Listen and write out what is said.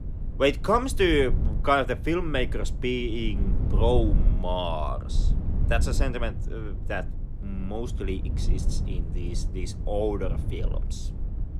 when it comes to kind of the filmmakers being pro Mars, that's a sentiment uh, that mostly exists in these these older films.